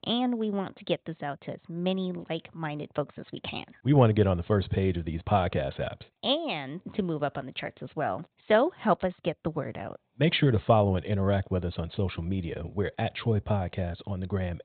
and we want to get this out to as many like minded folks as we can. We want to get on the first page of these podcast apps and to move up on the charts as well. So help us get the word out. Make sure to follow and interact with us on social media. We're at Troy Podcast on the gram